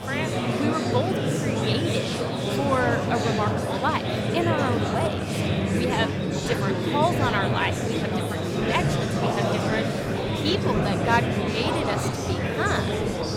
We were both created. For a remarkable life in our own ways. We have different calls on our life. We have different connections. We have different people that God created us to become.